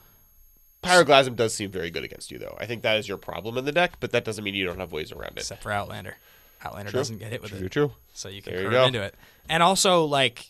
Pyroclasm so, does seem very good against you, though. I think that is your problem in the deck, but that doesn't mean you don't have ways around it. Except for Outlander. Outlander true. doesn't get hit with true, it. True. So you can turn into it. And also, like,